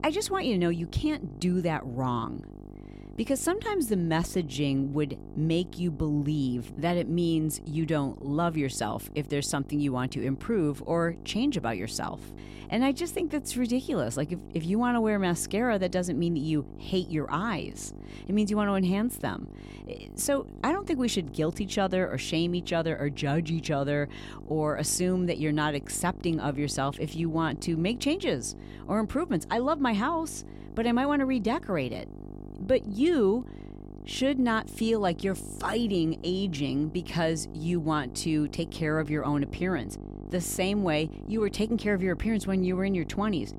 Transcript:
I just want you to know you can't do that wrong because sometimes the messaging would make you believe that it means you don't love yourself if there's something you want to improve or change about yourself. And I just think that's ridiculous. Like, if, if you want to wear mascara, that doesn't mean that you hate your eyes, it means you want to enhance them. So, I don't think we should guilt each other or shame each other or judge each other or assume that you're not accepting of yourself if you want to make changes or improvements. I love my house, but I might want to redecorate it. But you should not feel like you're fighting aging because you want to take care of your own appearance. The same way you were taking care of your appearance when you were in your 20s,